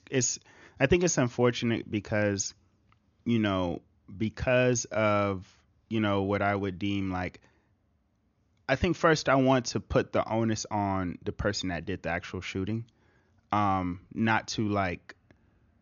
it's I think it's unfortunate because, you know, because of, you know, what I would deem like, I think first I want to put the onus on the person that did the actual shooting, um, not to like